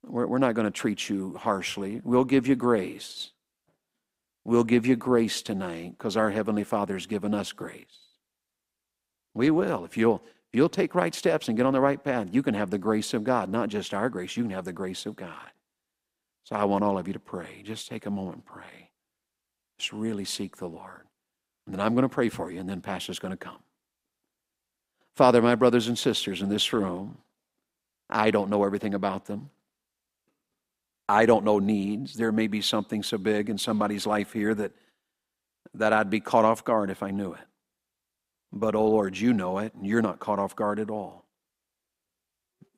we're, we're not going to treat you harshly we'll give you grace we'll give you grace tonight because our heavenly father's given us grace we will if you'll you'll take right steps and get on the right path you can have the grace of god not just our grace you can have the grace of god so i want all of you to pray just take a moment and pray just really seek the lord and then i'm going to pray for you and then pastor's going to come father my brothers and sisters in this room i don't know everything about them i don't know needs there may be something so big in somebody's life here that that i'd be caught off guard if i knew it but, oh Lord, you know it, and you're not caught off guard at all.